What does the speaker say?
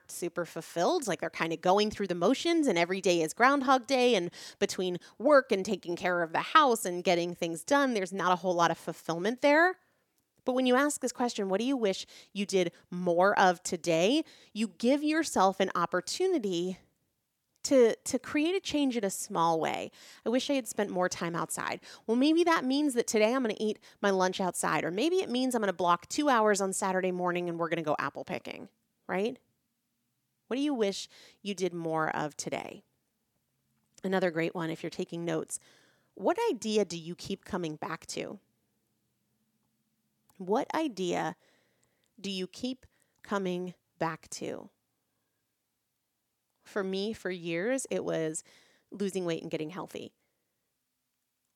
super fulfilled, like they're kind of going through the motions, and every day is Groundhog Day. And between work and taking care of the house and getting things done, there's not a whole lot of fulfillment there. But when you ask this question, what do you wish you did more of today? You give yourself an opportunity. To, to create a change in a small way. I wish I had spent more time outside. Well, maybe that means that today I'm going to eat my lunch outside, or maybe it means I'm going to block two hours on Saturday morning and we're going to go apple picking, right? What do you wish you did more of today? Another great one if you're taking notes, what idea do you keep coming back to? What idea do you keep coming back to? For me, for years, it was losing weight and getting healthy.